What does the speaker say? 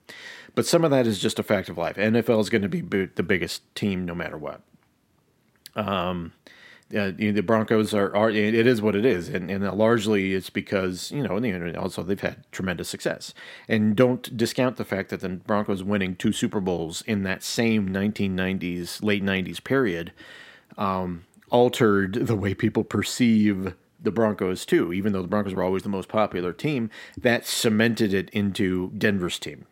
But some of that is just a fact of life. NFL is going to be b- the biggest team no matter what. Um, uh, you know, the Broncos are, are, it is what it is. And, and largely it's because, you know, in the internet, also they've had tremendous success. And don't discount the fact that the Broncos winning two Super Bowls in that same 1990s, late 90s period um, altered the way people perceive the Broncos, too. Even though the Broncos were always the most popular team, that cemented it into Denver's team.